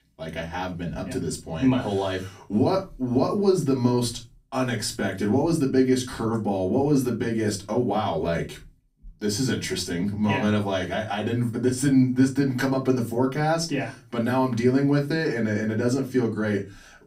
like i have been up yeah, to this point my whole life what what was the most unexpected what was the biggest curveball what was the biggest oh wow like this is interesting moment yeah. of like I, I didn't this didn't this didn't come up in the forecast yeah but now I'm dealing with it and it, and it doesn't feel great.